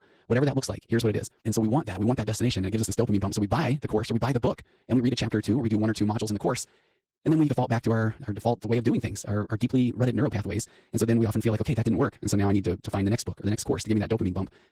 Whatever that looks like, here's what it is. And so we want that. We want that destination. And it gives us this dopamine bump. So we buy the course or we buy the book and we read a chapter or two or we do one or two modules in the course. And then we default back to our, our default way of doing things, our, our deeply rutted neuropathways. And so then we often feel like, okay, that didn't work. And so now I need to to find the next book or the next course to give me that dopamine bump.